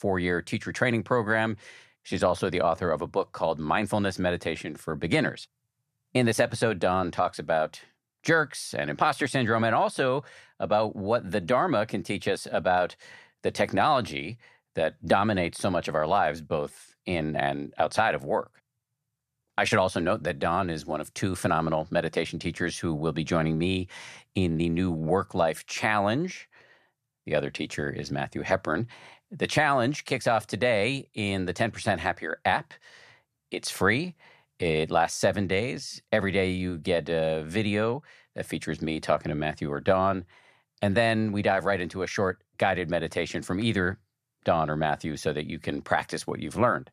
year teacher training program. She's also the author of a book called Mindfulness Meditation for Beginners. In this episode, Don talks about jerks and imposter syndrome and also about what the Dharma can teach us about the technology. That dominates so much of our lives, both in and outside of work. I should also note that Don is one of two phenomenal meditation teachers who will be joining me in the new Work Life Challenge. The other teacher is Matthew Hepburn. The challenge kicks off today in the 10% Happier app. It's free, it lasts seven days. Every day you get a video that features me talking to Matthew or Don. And then we dive right into a short guided meditation from either. Don or Matthew, so that you can practice what you've learned.